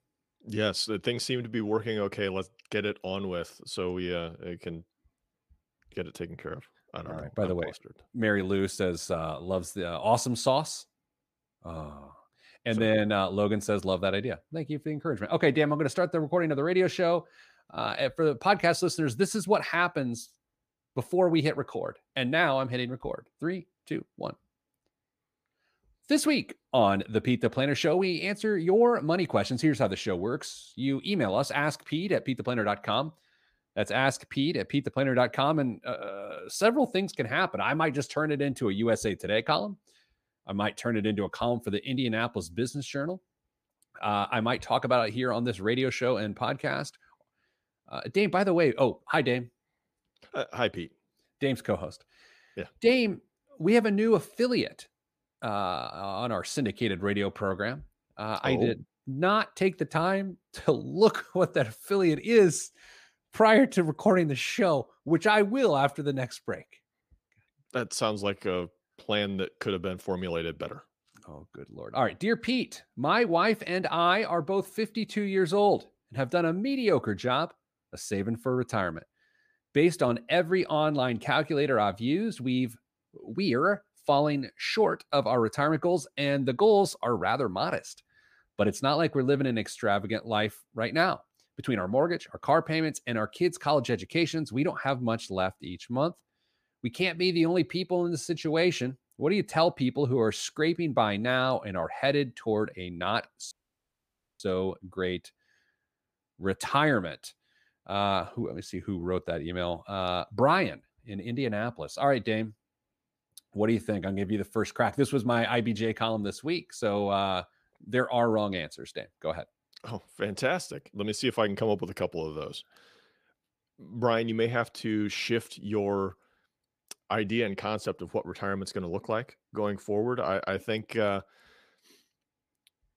Yes. The things seem to be working okay. Let's get it on with so we uh, it can get it taken care of. I don't all know. right. By I'm the blastered. way, Mary Lou says, uh Loves the uh, awesome sauce. Uh, and Sorry. then uh, Logan says, Love that idea. Thank you for the encouragement. Okay, Damn, I'm going to start the recording of the radio show. Uh, for the podcast listeners, this is what happens before we hit record and now i'm hitting record three two one this week on the pete the planner show we answer your money questions here's how the show works you email us ask at petheplanner.com. that's askpete at peteplanner.com and uh, several things can happen i might just turn it into a usa today column i might turn it into a column for the indianapolis business journal uh, i might talk about it here on this radio show and podcast uh, dame by the way oh hi dame uh, hi, Pete. Dame's co-host. Yeah. Dame, we have a new affiliate uh on our syndicated radio program. Uh oh. I did not take the time to look what that affiliate is prior to recording the show, which I will after the next break. That sounds like a plan that could have been formulated better. Oh, good lord! All right, dear Pete, my wife and I are both fifty-two years old and have done a mediocre job of saving for retirement. Based on every online calculator I've used, we've we are falling short of our retirement goals and the goals are rather modest. But it's not like we're living an extravagant life right now. Between our mortgage, our car payments and our kids' college educations, we don't have much left each month. We can't be the only people in this situation. What do you tell people who are scraping by now and are headed toward a not so great retirement? Uh, who let me see who wrote that email uh Brian in Indianapolis. All right, Dame. what do you think? I'm going give you the first crack. This was my IBJ column this week, so uh there are wrong answers, Dave. Go ahead. Oh, fantastic. Let me see if I can come up with a couple of those. Brian, you may have to shift your idea and concept of what retirement's gonna look like going forward i I think uh,